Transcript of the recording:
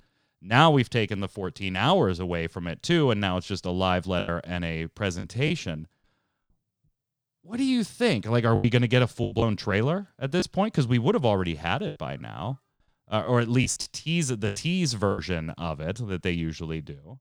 now we've taken the 14 hours away from it too, and now it's just a live letter and a presentation. what do you think? like, are we going to get a full-blown trailer at this point? because we would have already had it by now, uh, or at least tease the tease version of it that they usually do,